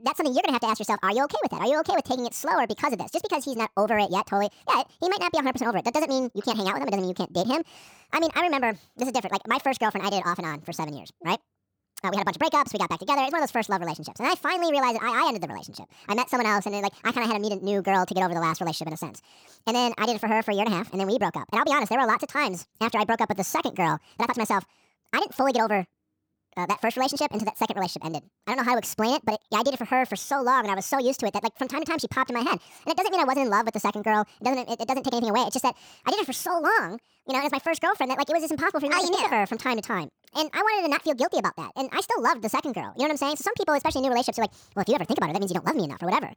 That's something you're going to have to ask yourself. Are you okay with that? Are you okay with taking it slower because of this? Just because he's not over it yet, totally. Yeah, it, he might not be a hundred percent over it. That doesn't mean you can't hang out with him. It doesn't mean you can't date him. I mean, I remember this is different. Like my first girlfriend, I dated off and on for seven years, right? Uh, we had a bunch of breakups we got back together it was one of those first love relationships and i finally realized that i, I ended the relationship i met someone else and it, like i kind of had to meet a new girl to get over the last relationship in a sense and then i did it for her for a year and a half and then we broke up and i'll be honest there were lots of times after i broke up with the second girl that i thought to myself i didn't fully get over uh, that first relationship until that second relationship ended I don't know how to explain it, but it, yeah, I did it for her for so long and I was so used to it that like from time to time she popped in my head and it doesn't mean I wasn't in love with the second girl. It doesn't, it, it doesn't take anything away. It's just that I did it for so long, you know, and it's my first girlfriend that like it was just impossible for me All to you think knew. of her from time to time and i wanted her to not feel guilty about that and i still loved the second girl you know what i'm saying so some people especially in new relationships are like well if you ever think about her that means you don't love me enough or whatever